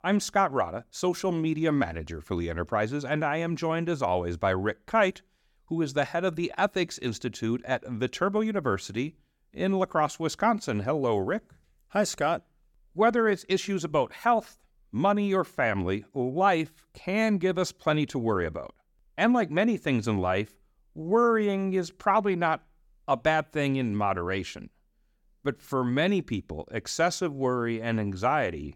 I'm Scott Rada, social media manager for The Enterprises, and I am joined, as always, by Rick Kite, who is the head of the Ethics Institute at Viterbo University in La Crosse, Wisconsin. Hello, Rick. Hi, Scott. Whether it's issues about health, money, or family, life can give us plenty to worry about. And like many things in life, worrying is probably not a bad thing in moderation. But for many people, excessive worry and anxiety